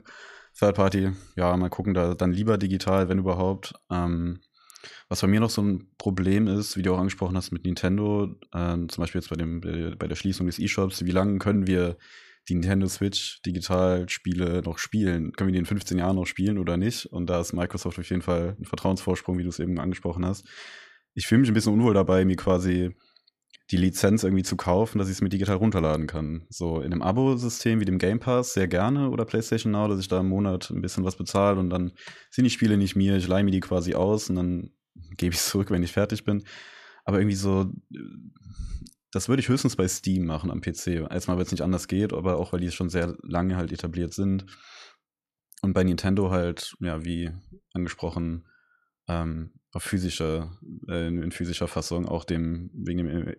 Third Party, ja, mal gucken, da dann lieber digital, wenn überhaupt. Ähm, was bei mir noch so ein Problem ist, wie du auch angesprochen hast mit Nintendo, äh, zum Beispiel jetzt bei, dem, äh, bei der Schließung des E-Shops, wie lange können wir die Nintendo Switch Digital-Spiele noch spielen? Können wir die in 15 Jahren noch spielen oder nicht? Und da ist Microsoft auf jeden Fall ein Vertrauensvorsprung, wie du es eben angesprochen hast. Ich fühle mich ein bisschen unwohl dabei, mir quasi die Lizenz irgendwie zu kaufen, dass ich es mir digital runterladen kann, so in einem Abo System wie dem Game Pass sehr gerne oder PlayStation Now, dass ich da im Monat ein bisschen was bezahle und dann sind die spiele nicht mir, ich leihe mir die quasi aus und dann gebe ich es zurück, wenn ich fertig bin, aber irgendwie so das würde ich höchstens bei Steam machen am PC. Als mal es nicht anders geht, aber auch weil die schon sehr lange halt etabliert sind. Und bei Nintendo halt ja, wie angesprochen, ähm auf physische, äh, in, in physischer Fassung, auch dem, wegen dem,